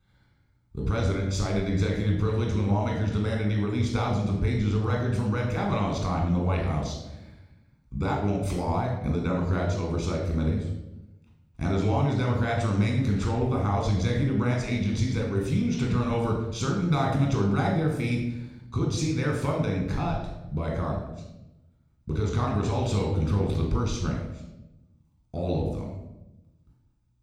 The president cited executive privilege when lawmakers demanded he release thousands of pages of records from Brett Kavanaugh's time in the White House. That won't fly in the Democrats' oversight committees. And as long as Democrats remain in control of the House, executive branch agencies that refuse to turn over certain documents or drag their feet could see their funding cut by Congress. Because Congress also controls the purse strings, all of them.